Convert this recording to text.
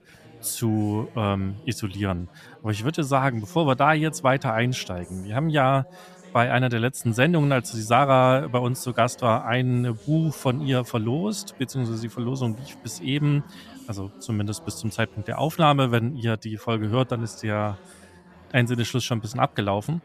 zu ähm, isolieren. Aber ich würde sagen, bevor wir da jetzt weiter einsteigen, wir haben ja bei einer der letzten Sendungen, als die Sarah bei uns zu Gast war, ein Buch von ihr verlost, beziehungsweise die Verlosung lief bis eben, also zumindest bis zum Zeitpunkt der Aufnahme. Wenn ihr die Folge hört, dann ist ja ein Sinneschluss schon ein bisschen abgelaufen.